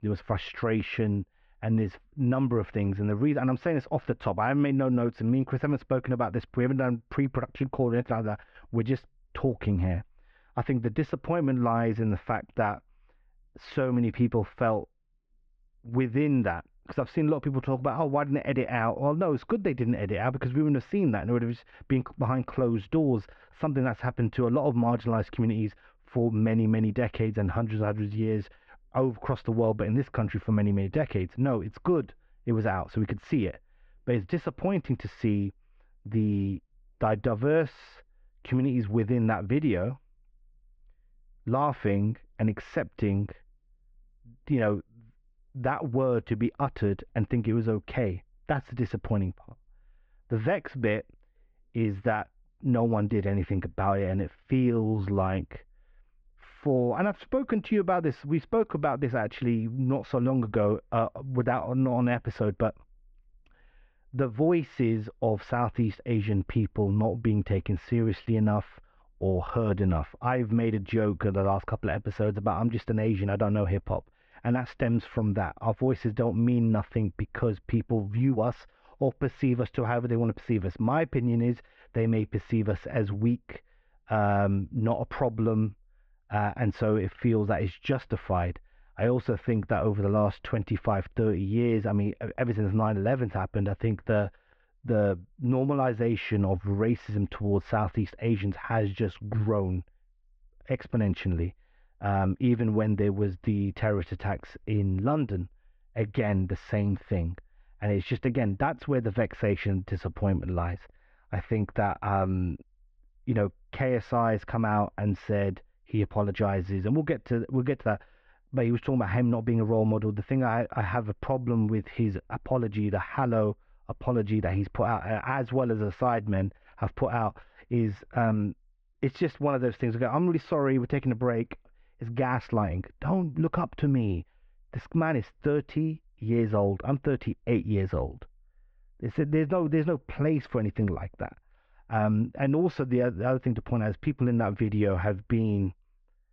there was frustration, and there's a number of things and the reason, and I'm saying this off the top. I haven't made no notes, and me and Chris haven't spoken about this, we haven't done pre production call or anything like that. We're just talking here. I think the disappointment lies in the fact that so many people felt within that. Because I've seen a lot of people talk about oh, why didn't they edit out? Well, no, it's good they didn't edit out because we wouldn't have seen that and it would have been behind closed doors. Something that's happened to a lot of marginalized communities for many, many decades and hundreds and hundreds of years across the world, but in this country for many, many decades. No, it's good it was out, so we could see it. But it's disappointing to see the diverse communities within that video laughing and accepting, you know. That word to be uttered and think it was okay. That's the disappointing part. The vexed bit is that no one did anything about it. And it feels like, for, and I've spoken to you about this, we spoke about this actually not so long ago uh, without not an episode, but the voices of Southeast Asian people not being taken seriously enough. Or heard enough. I've made a joke in the last couple of episodes about I'm just an Asian, I don't know hip hop. And that stems from that. Our voices don't mean nothing because people view us or perceive us to however they want to perceive us. My opinion is they may perceive us as weak, um, not a problem. Uh, and so it feels that it's justified. I also think that over the last 25, 30 years, I mean, ever since 9 11 happened, I think the the normalization of racism towards Southeast Asians has just grown exponentially. Um, even when there was the terrorist attacks in London, again, the same thing. And it's just again, that's where the vexation and disappointment lies. I think that um, you know, KSI has come out and said he apologizes and we'll get to we'll get to that. But he was talking about him not being a role model. The thing I, I have a problem with his apology, the halo Apology that he's put out, as well as the sidemen have put out, is um, it's just one of those things. I'm really sorry, we're taking a break. It's gaslighting. Don't look up to me. This man is 30 years old. I'm 38 years old. They there's said no, there's no place for anything like that. Um, and also, the other, the other thing to point out is people in that video have been,